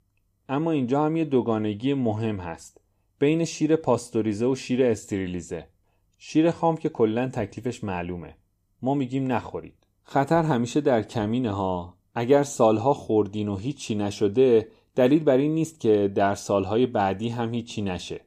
اما اینجا هم یه دوگانگی مهم هست. بین شیر پاستوریزه و شیر استریلیزه. شیر خام که کلا تکلیفش معلومه. ما میگیم نخورید. خطر همیشه در کمینه ها. اگر سالها خوردین و هیچی نشده دلیل بر این نیست که در سالهای بعدی هم هیچی نشه.